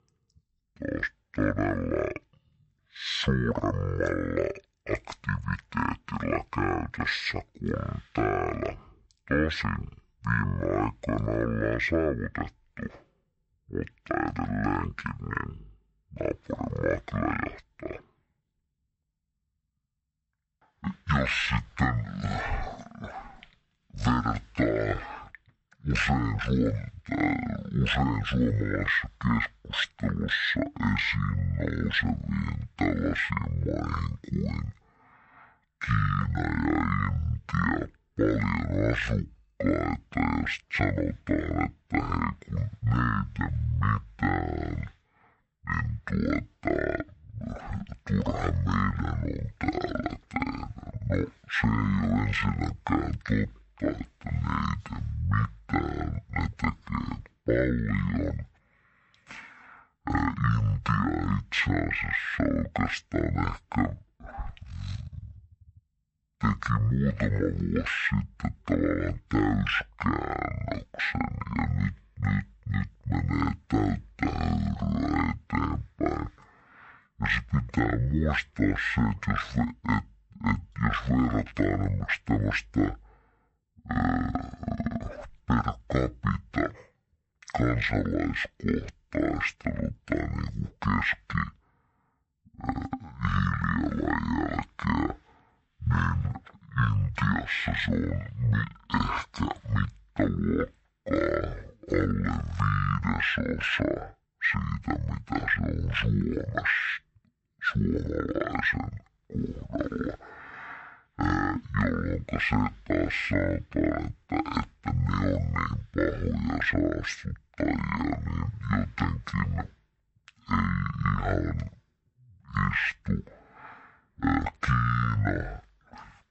tos todella suuremmalla aktiviteetilla käytössä kuin täällä. Tosin viime aikoina ollaan saavutettu, mutta edelleenkin niin naapurimaa kyllä johtaa. Jos sitten vertaa Usein suomalaisessa keskustelussa esiin nouseviin tällaisiin maihin kuin Kiina ja Intia paljon asukkaita, ja sitten sanotaan, että hei kun ne ei tee mitään, niin tuota, turha meidän on täällä tehdä. No se ei ole ensinnäkään totta, että ne ei mitään, ne tekee paljon. Intia itse asiassa oikeastaan ehkä teki muutama vuosi sitten tavallaan täyskäännöksen, ja nyt nyt nyt menee täyttä höyryä eteenpäin. Ja se pitää muistaa se, että jos, että jos verrataan esimerkiksi tämmöistä Per capita kansalaiskohtaista tota, niin keskihiilijalanjälkeä, eh, niin Intiassa se on mi- ehkä mittaluokkaa alle viidesosa siitä, mitä se on Suomessa, suomalaisen kohdalla, eh, jolloin se taas sanotaan, että, että ne on niin pahoja saastuttajia, niin jotenkin ei ihan istu. Kiina.